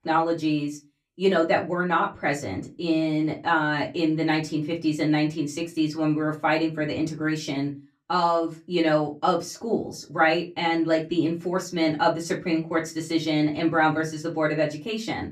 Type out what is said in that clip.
you know, that were not present in uh in the 1950s and 1960s when we were fighting for the integration of, you know, of schools, right? And like the enforcement of the Supreme Court's decision in Brown versus the Board of Education.